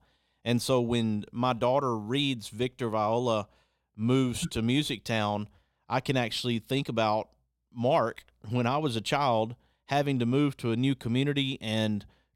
and so, when my daughter reads Victor Viola moves to Music Town, I can actually think about Mark when I was a child having to move to a new community and